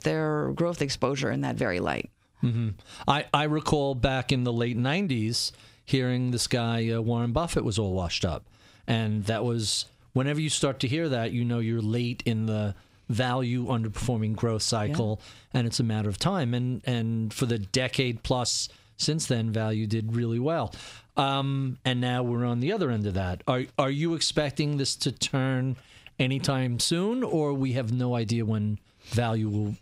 their growth exposure in that very light. Mm-hmm. I, I recall back in the late 90s hearing this guy uh, Warren Buffett was all washed up. And that was whenever you start to hear that, you know you're late in the value underperforming growth cycle yeah. and it's a matter of time and and for the decade plus since then value did really well um and now we're on the other end of that are are you expecting this to turn anytime soon or we have no idea when value will